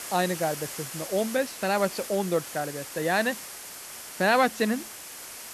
aynı galibiyet sesinde. 15, Fenerbahçe 14 galibiyette. Yani Fenerbahçe'nin